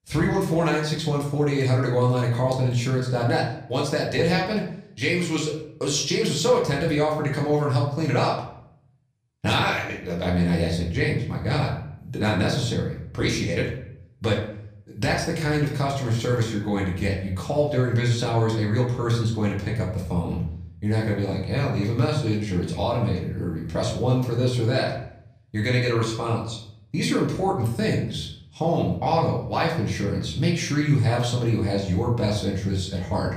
314-961-4800 to go online at carltoninsurance.net. Once that did happen, James was, was James was so attentive, he offered to come over and help clean it up. And I I mean, I, I said, "James, my god, not necessary. Appreciate it, but" That's the kind of customer service you're going to get. You call during business hours, a real person's going to pick up the phone. You're not going to be like, Yeah, leave a message or it's automated or you press one for this or that. You're going to get a response. These are important things home, auto, life insurance. Make sure you have somebody who has your best interests at heart.